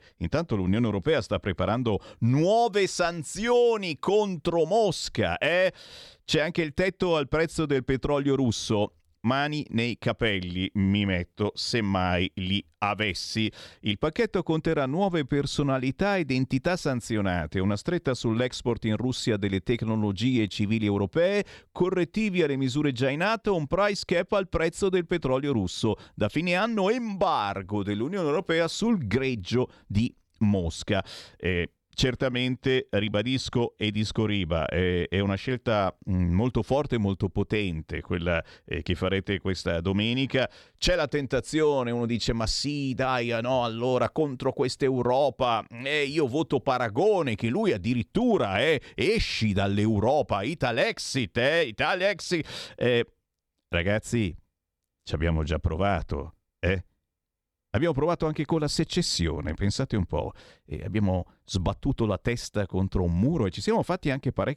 intanto l'Unione Europea sta preparando nuove sanzioni contro Mosca eh. c'è anche il tetto al prezzo del petrolio russo mani nei capelli mi metto se mai li avessi il pacchetto conterrà nuove personalità identità sanzionate una stretta sull'export in Russia delle tecnologie civili europee correttivi alle misure già in atto un price cap al prezzo del petrolio russo da fine anno embargo dell'Unione Europea sul greggio di Mosca eh. Certamente ribadisco Edisco riba, È una scelta molto forte e molto potente quella che farete questa domenica. C'è la tentazione, uno dice: Ma sì, dai, no, allora, contro questa Europa, eh, io voto Paragone, che lui addirittura eh, esci dall'Europa Italexit, eh, Italexit. Eh, ragazzi, ci abbiamo già provato. Abbiamo provato anche con la secessione, pensate un po', e abbiamo sbattuto la testa contro un muro e ci siamo fatti anche